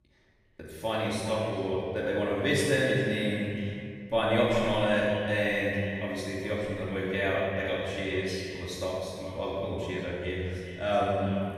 finding a stock or that they want to invest in and then Buying the option on it. And obviously, if the option didn't work out, they got the shares or the stocks. You, call, I would call them shares over here. Um,